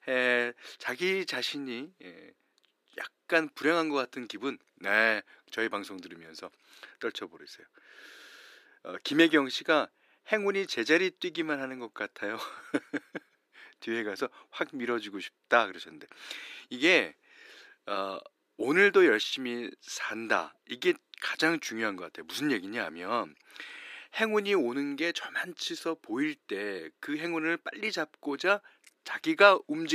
에, 자기 자신이 에, 약간 불행한 것 같은 기분. 네. 저희 방송 들으면서 떨쳐버리세요. 어, 김혜경 씨가 행운이 제자리 뛰기만 하는 것 같아요. 뒤에 가서 확 밀어주고 싶다 그러셨는데 이게 어, 오늘도 열심히 산다 이게 가장 중요한 것 같아요 무슨 얘기냐 하면 행운이 오는 게 저만치서 보일 때그 행운을 빨리 잡고자 자기가